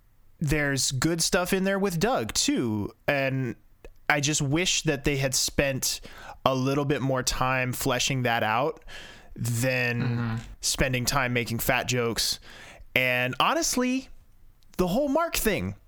there's good stuff in there with Doug too. And I just wish that they had spent a little bit more time fleshing that out than mm-hmm. spending time making fat jokes and honestly the whole mark thing